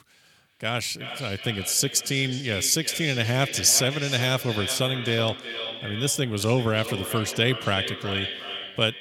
gosh i think it's 16 yeah 16 and a half to seven and a half over at sunningdale i mean this thing was over after the first day practically but